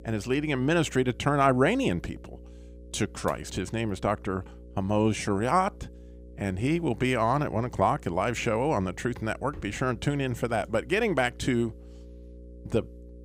and is leading a ministry to turn Iranian people to Christ. His name is Dr. Hamoz Shariat. And he will be on at one o'clock a live show on the Truth Network. Be sure and tune in for that. But getting back to the